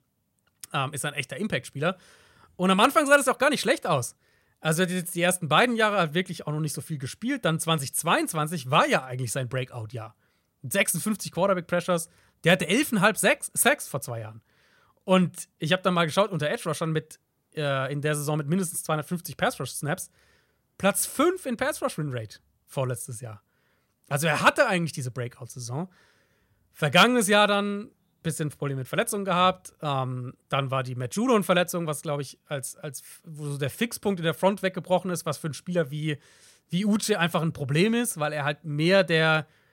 ähm, ist er ein echter Impact-Spieler. Und am Anfang sah das auch gar nicht schlecht aus. Also, er hat jetzt die ersten beiden Jahre hat wirklich auch noch nicht so viel gespielt. Dann 2022 war ja eigentlich sein Breakout-Jahr: 56 Quarterback-Pressures. Der hatte 11,5 sechs vor zwei Jahren. Und ich habe dann mal geschaut unter Edge-Rushern äh, in der Saison mit mindestens 250 Pass Rush-Snaps. Platz 5 in Pass Rush Win Rate vorletztes Jahr. Also er hatte eigentlich diese Breakout-Saison. Vergangenes Jahr dann ein bisschen Probleme mit Verletzungen gehabt. Ähm, dann war die Match-Juno-Verletzung, was, glaube ich, als, als wo so der Fixpunkt in der Front weggebrochen ist, was für einen Spieler wie, wie Uce einfach ein Problem ist, weil er halt mehr der,